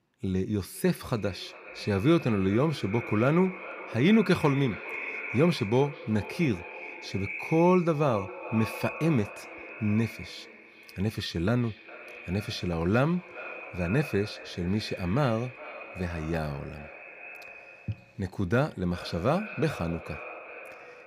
ליוסף חדש, שיביא אותנו ליום שבו כולנו היינו כחולמים. יום שבו נכיר שבכל דבר מפעמת נפש. הנפש שלנו... הנפש של העולם והנפש של מי שאמר והיה העולם. נקודה למחשבה בחנוכה.